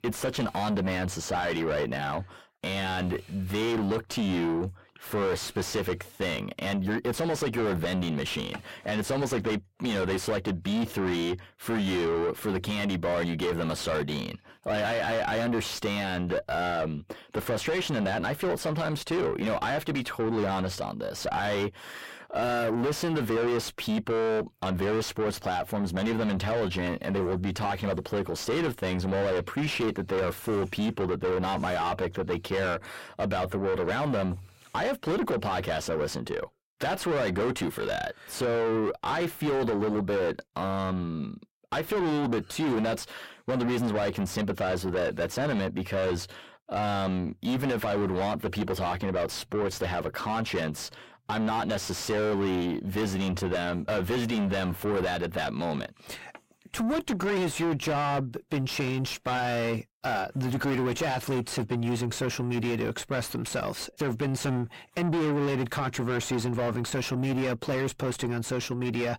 it's such an on demand society right now, and they look to you. For a specific thing, and you're, it's almost like you're a vending machine, and it's almost like they you know they selected B3 for you for the candy bar and you gave them a sardine. Like, I, I understand um, the frustration in that, and I feel it sometimes too. you know I have to be totally honest on this. I uh, listen to various people on various sports platforms, many of them intelligent, and they will be talking about the political state of things and while I appreciate that they are full people, that they are not myopic, that they care about the world around them, I have political podcasts I listen to. That's where I go to for that. So I feel it a little bit. Um, I feel it a little bit too, and that's one of the reasons why I can sympathize with that that sentiment. Because um, even if I would want the people talking about sports to have a conscience, I'm not necessarily visiting to them uh, visiting them for that at that moment. To what degree has your job been changed by? Uh, the degree to which athletes have been using social media to express themselves. There have been some NBA-related controversies involving social media players posting on social media.